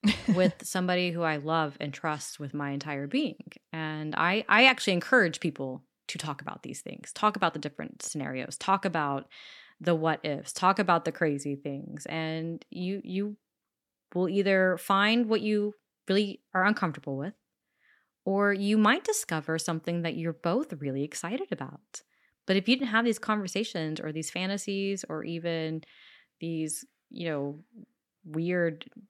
with somebody who i love and trust with my entire being and i i actually encourage people to talk about these things talk about the different scenarios talk about the what ifs, talk about the crazy things, and you you will either find what you really are uncomfortable with, or you might discover something that you're both really excited about. But if you didn't have these conversations or these fantasies or even these, you know, weird,